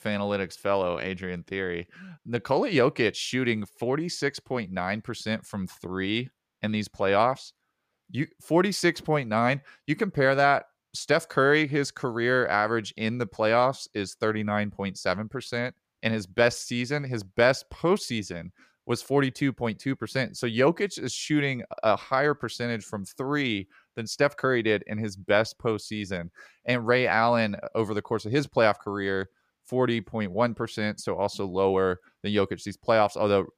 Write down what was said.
fanalytics fellow adrian theory nikola jokic shooting 46.9% from three in these playoffs you 46.9 you compare that Steph Curry his career average in the playoffs is 39.7% and his best season his best postseason was 42.2%. So Jokic is shooting a higher percentage from 3 than Steph Curry did in his best postseason and Ray Allen over the course of his playoff career 40.1%, so also lower than Jokic these playoffs although